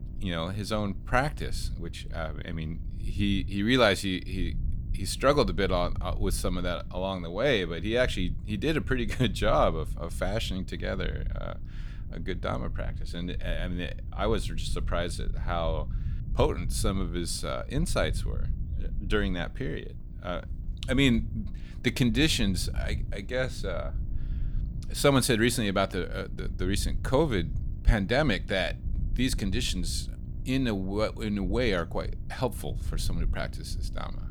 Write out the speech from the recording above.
you Know his own practice, which uh, I mean, he he realized he he he struggled a bit on uh, with some of that along the way, but he actually he did a pretty good job of, of fashioning together uh, a good dharma practice. And I mean, I was just surprised at how potent some of his uh, insights were during that period. Uh, I mean, the conditions, I, I guess, uh, someone said recently about the, uh, the, the recent COVID pandemic that these conditions in a, w- in a way are quite helpful for someone who practices Dhamma.